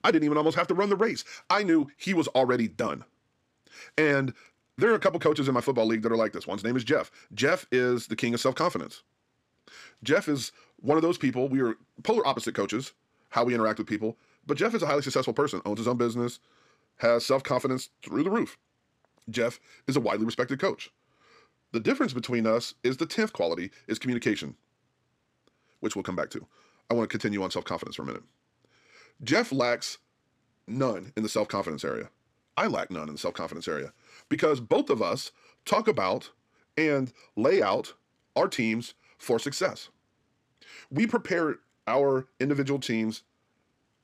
I didn't even almost have to run the race. I knew he was already done." And there are a couple coaches in my football league that are like this. One's name is Jeff. Jeff is the king of self confidence. Jeff is one of those people. We are polar opposite coaches, how we interact with people. But Jeff is a highly successful person, owns his own business, has self confidence through the roof. Jeff is a widely respected coach. The difference between us is the tenth quality is communication which we'll come back to. I want to continue on self-confidence for a minute. Jeff lacks none in the self-confidence area. I lack none in the self-confidence area because both of us talk about and lay out our teams for success. We prepare our individual teams